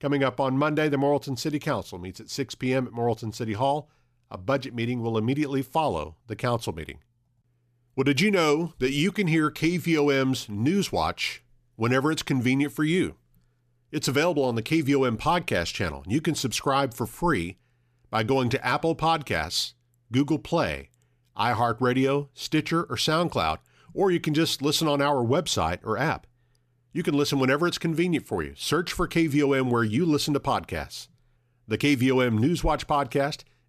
up on Monday, the Morrilton City Council meets at 6 p.m. at Moralton City Hall. A budget meeting will immediately follow the council meeting. Well, did you know that you can hear KVOM's Newswatch whenever it's convenient for you. It's available on the KVOM podcast channel, and you can subscribe for free by going to Apple Podcasts, Google Play, iHeartRadio, Stitcher, or SoundCloud, or you can just listen on our website or app. You can listen whenever it's convenient for you. Search for KVOM where you listen to podcasts. The KVOM Newswatch podcast